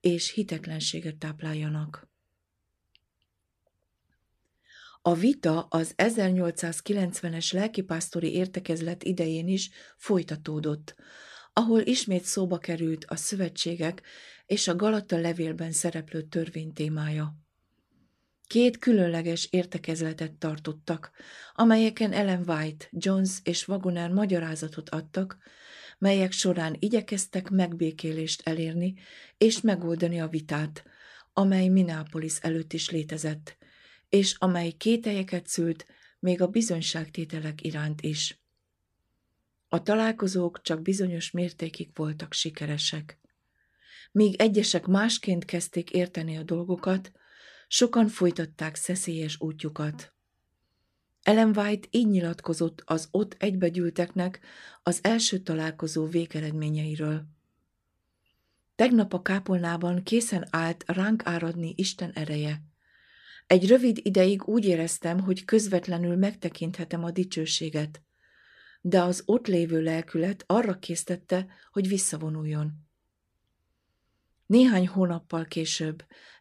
és hitetlenséget tápláljanak. A vita az 1890-es lelkipásztori értekezlet idején is folytatódott, ahol ismét szóba került a szövetségek és a Galata levélben szereplő törvény témája. Két különleges értekezletet tartottak, amelyeken Ellen White, Jones és Wagoner magyarázatot adtak, melyek során igyekeztek megbékélést elérni és megoldani a vitát, amely Minneapolis előtt is létezett és amely kételyeket szült még a bizonyságtételek iránt is. A találkozók csak bizonyos mértékig voltak sikeresek. Míg egyesek másként kezdték érteni a dolgokat, sokan folytatták szeszélyes útjukat. Ellen White így nyilatkozott az ott egybegyűlteknek az első találkozó végeredményeiről. Tegnap a kápolnában készen állt ránk áradni Isten ereje. Egy rövid ideig úgy éreztem, hogy közvetlenül megtekinthetem a dicsőséget, de az ott lévő lelkület arra késztette, hogy visszavonuljon. Néhány hónappal később